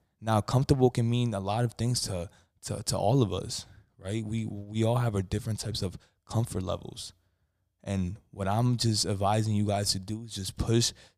now comfortable can mean a lot of things to to to all of us right we we all have our different types of comfort levels and what i'm just advising you guys to do is just push